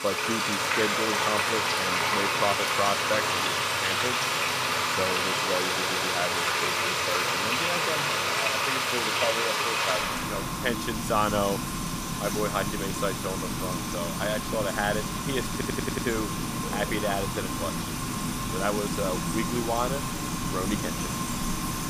but due to scheduling conflicts and low profit prospects, it was just canceled. so this is all you have is, is this version. and yeah, again, I, I think it's cool to cover, of course, got, you know, kenshin sano, my boy hajime Saito on the front. so I, I just thought i had it. it's ps2. happy to add it to the collection. so that was uh, weekly Wada, Rony kenshin.